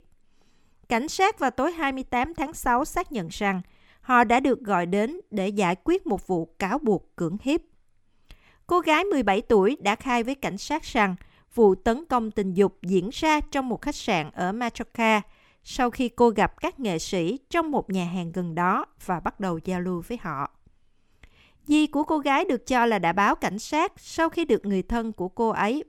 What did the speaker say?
Cảnh sát vào tối 28 tháng 6 xác nhận rằng họ đã được gọi đến để giải quyết một vụ cáo buộc cưỡng hiếp. Cô gái 17 tuổi đã khai với cảnh sát rằng vụ tấn công tình dục diễn ra trong một khách sạn ở Machoca sau khi cô gặp các nghệ sĩ trong một nhà hàng gần đó và bắt đầu giao lưu với họ. Di của cô gái được cho là đã báo cảnh sát sau khi được người thân của cô ấy